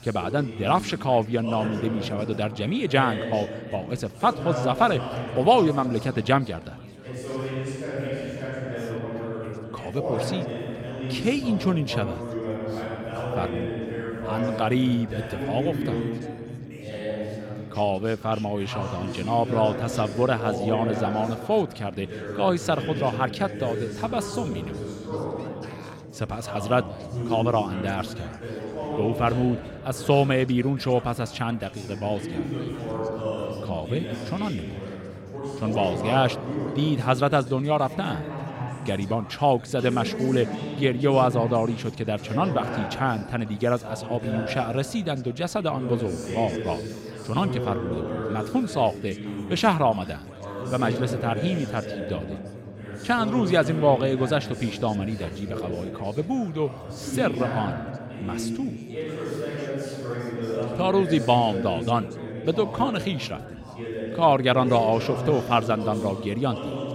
که بعدا درفش کاویان نامیده می شود و در جمیع جنگ ها باعث فتح و زفر قوای مملکت جمع گردد کاوه پرسید کی این چون این شود؟ فرمود ان قریب اتفاق افتد کاوه فرمایشات آن جناب را تصور هزیان زمان فوت کرده گاهی سر خود را حرکت داده تبسم می نمود سپس حضرت کاوه را اندرس کرد به او فرمود از سومه بیرون شو پس از چند دقیقه باز کرد. کاوه چنان نمود. چون بازگشت دید حضرت از دنیا رفتند. گریبان چاک زده مشغول گریه و عزاداری شد که در چنان وقتی چند تن دیگر از اصحاب یوشع رسیدند و جسد آن بزرگوار را چنان که فرموده بود مدفون ساخته به شهر آمدند و مجلس ترهیمی ترتیب داده چند روزی از این واقعه گذشت و پیش دامنی در جیب قوای کاوه بود و سر آن مستور تا روزی بام دادان به دکان خیش رفته کارگران را آشفته و فرزندان را گریان دید